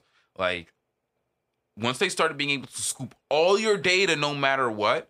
like once they started being able to scoop all your data no matter what